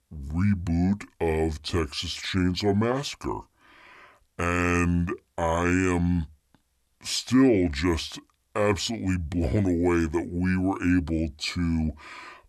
reboot of Texas Chainsaw Massacre. And I am still just Absolutely blown away that we were able to